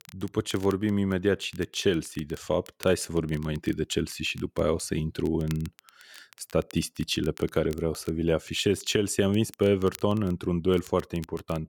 după ce vorbim imediat și de Chelsea, de fapt. Hai să vorbim mai întâi de Chelsea și după aia o să intru în statisticile pe care vreau să vi le afișez. Chelsea a învins pe Everton într-un duel foarte important